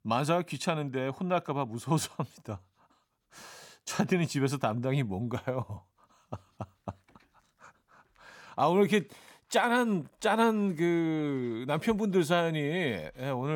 마사 귀찮은데 혼날까봐 무서워서 합니다 차트는 집에서 담당이 뭔가요 아, 오늘 이렇게 짠한, 짠한 그 남편분들 사연이